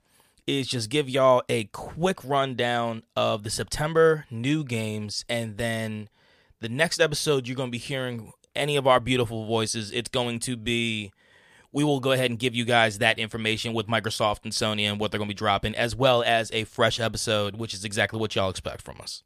is just give y'all a quick rundown of the September new games. And then the next episode, you're going to be hearing any of our beautiful voices. It's going to be, we will go ahead and give you guys that information with Microsoft and Sony and what they're going to be dropping, as well as a fresh episode, which is exactly what y'all expect from us.